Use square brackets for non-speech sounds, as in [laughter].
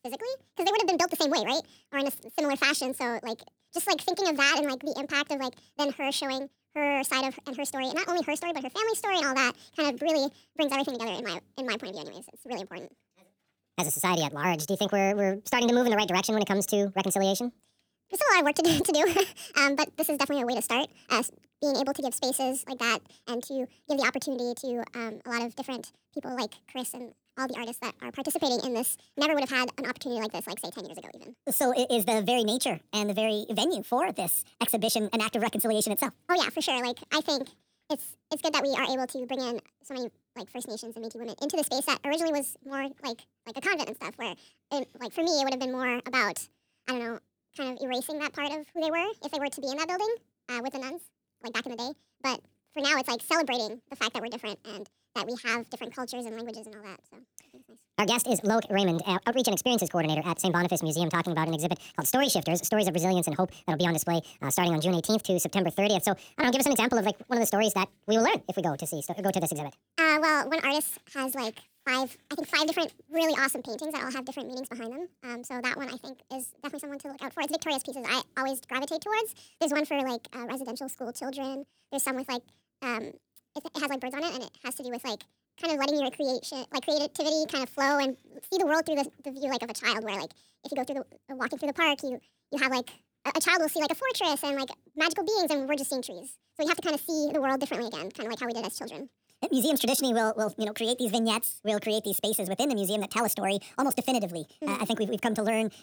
physically. Because they would have been built the same way, right? Or in a s- similar fashion. So, like, just like thinking of that and like the impact of like then her showing. Her side of and her story, and not only her story, but her family's story and all that, kind of really brings everything together in my in my point of view. Anyways, it's really important. As a society at large, do you think we're we're starting to move in the right direction when it comes to reconciliation? There's still a lot of work to do to do, [laughs] um, but this is definitely a way to start uh, being able to give spaces like that and to. Give the opportunity to um, a lot of different people, like Chris and all the artists that are participating in this. Never would have had an opportunity like this, like say ten years ago, even. So it is the very nature and the very venue for this exhibition an act of reconciliation itself? Oh yeah, for sure. Like I think it's it's good that we are able to bring in so many. Like First Nations and Métis women into the space that originally was more like like a convent and stuff. Where it, like for me, it would have been more about I don't know, kind of erasing that part of who they were if they were to be in that building uh, with the nuns like back in the day. But for now, it's like celebrating the fact that we're different and that we have different cultures and languages and all that. So I think it's nice. Our guest is Luke Raymond, outreach and experiences coordinator at Saint Boniface Museum, talking about an exhibit called "Story Shifters: Stories of Resilience and Hope" that'll be on display uh, starting on June 18th to September 30th. So, I don't know. Give us an example of like one of the stories that we will learn if we go to see go to this exhibit. Uh, well, one artist has like five, I think, five different really awesome paintings that all have different meanings behind them. Um, so that one I think is definitely someone to look out for. It's victorious pieces I always gravitate towards. There's one for like uh, residential school children. There's some with like, um, it's, it has like birds on it and it has to do with like kind of letting your creation like creativity kind of flow and see the world through the, the view like of a child where like if you go through the uh, walking through the park, you you have like, a child will see like a fortress and like magical beings, and we're just seeing trees. So we have to kind of see the world differently again, kind of like how we did as children. At museums traditionally will will you know create these vignettes, will create these spaces within the museum that tell a story almost definitively. Mm-hmm. Uh, I think we've we've come to learn